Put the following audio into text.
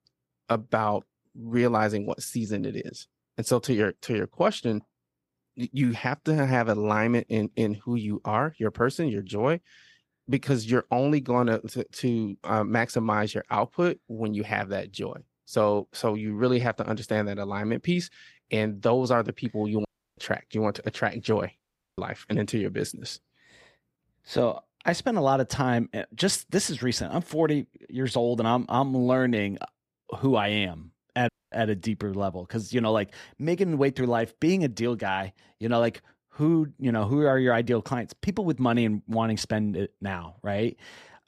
about realizing what season it is and so to your to your question you have to have alignment in in who you are your person your joy because you're only gonna t- to uh, maximize your output when you have that joy. So, so you really have to understand that alignment piece, and those are the people you want attract. You want to attract joy your life and into your business. So, I spend a lot of time. Just this is recent. I'm 40 years old, and I'm I'm learning who I am at at a deeper level because you know, like making my way through life, being a deal guy, you know, like. Who, you know who are your ideal clients, people with money and wanting to spend it now, right?